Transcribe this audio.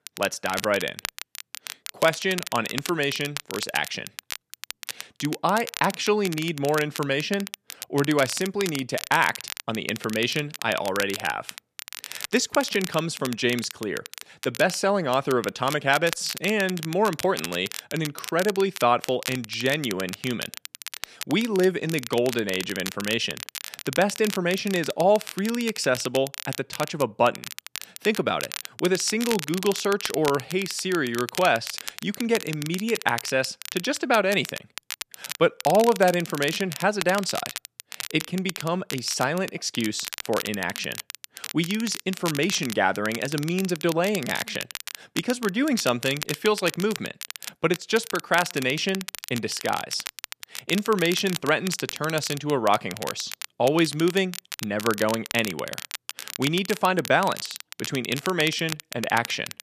let's dive right in. Question on information versus action Do I actually need more information, or do I simply need to act on the information I already have? This question comes from James Clear, the best-selling author of Atomic Habits and more importantly, an incredibly thoughtful and genuine human. We live in the golden age of information. The best information is all freely accessible at the touch of a button. Think about it. With a single Google search or Hey Siri request, you can get immediate access to just about anything. But all of that information has a downside. It can become a silent excuse for inaction. We use information gathering as a means of delaying action. Because we're doing something, it feels like movement, but it's just procrastination in disguise. Information threatens to turn us into a rocking horse, always moving, never going anywhere. We need to find a balance between information and action.